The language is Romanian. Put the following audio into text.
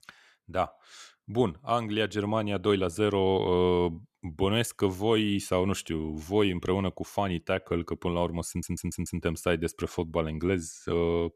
Da. Bun. Anglia-Germania 2-0. Uh, Bănuiesc că voi, sau nu știu, voi împreună cu Fanny Tackle, că până la urmă suntem stai despre fotbal englez, uh,